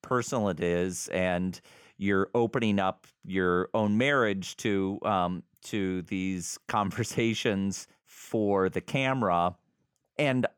personal it is. And you're opening up your own marriage to, um, to these conversations for the camera. And